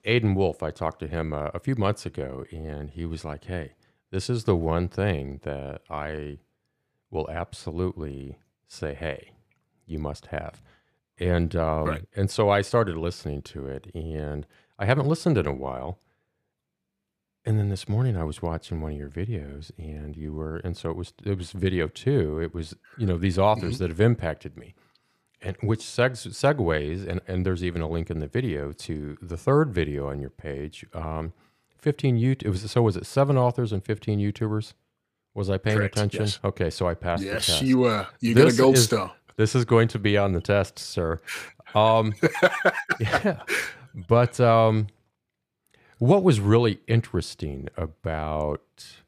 Aiden Wolf, I talked to him uh, a few months ago and he was like, hey, this is the one thing that I will absolutely say, hey, you must have. And, um, right. and so I started listening to it and I haven't listened in a while. And then this morning I was watching one of your videos and you were, and so it was, it was video two. It was, you know, these authors mm-hmm. that have impacted me. And which segues, segues and, and there's even a link in the video to the third video on your page. Um, 15, you it was so, was it seven authors and 15 YouTubers? Was I paying Correct. attention? Yes. Okay, so I passed. Yes, the test. you were. Uh, you got a gold is, star. This is going to be on the test, sir. Um, yeah, but um, what was really interesting about.